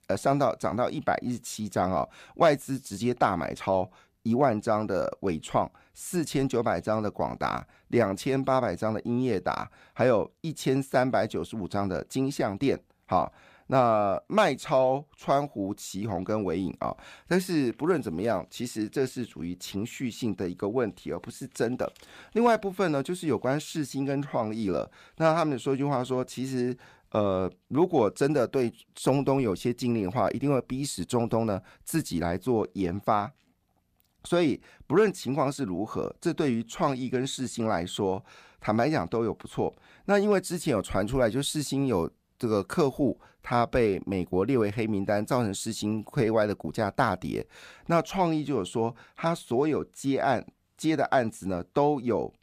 呃，上到涨到一百一十七张啊、哦，外资直接大买超。一万张的尾创，四千九百张的广达，两千八百张的音乐达，还有一千三百九十五张的金像电。好，那卖超、川湖、奇红跟伟影啊、哦。但是不论怎么样，其实这是属于情绪性的一个问题，而不是真的。另外一部分呢，就是有关试新跟创意了。那他们说一句话说，其实呃，如果真的对中东有些禁令的话，一定会逼使中东呢自己来做研发。所以，不论情况是如何，这对于创意跟世新来说，坦白讲都有不错。那因为之前有传出来，就世新有这个客户，他被美国列为黑名单，造成世新亏歪的股价大跌。那创意就是说，他所有接案接的案子呢，都有